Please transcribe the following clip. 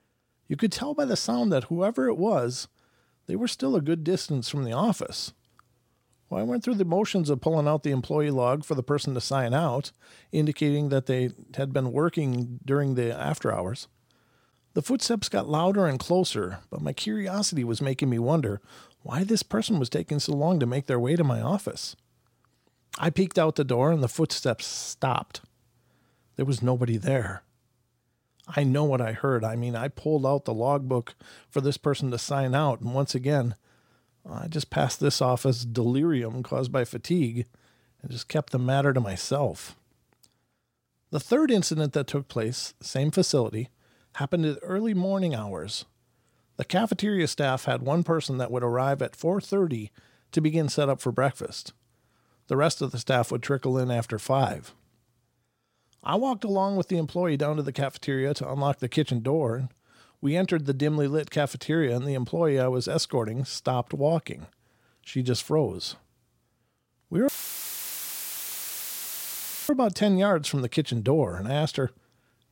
You could tell by the sound that whoever it was, they were still a good distance from the office. Well, I went through the motions of pulling out the employee log for the person to sign out, indicating that they had been working during the after hours. The footsteps got louder and closer, but my curiosity was making me wonder. Why this person was taking so long to make their way to my office? I peeked out the door and the footsteps stopped. There was nobody there. I know what I heard. I mean I pulled out the logbook for this person to sign out, and once again, I just passed this off as delirium caused by fatigue and just kept the matter to myself. The third incident that took place, same facility, happened at early morning hours the cafeteria staff had one person that would arrive at four thirty to begin set up for breakfast the rest of the staff would trickle in after five. i walked along with the employee down to the cafeteria to unlock the kitchen door we entered the dimly lit cafeteria and the employee i was escorting stopped walking she just froze we were about ten yards from the kitchen door and i asked her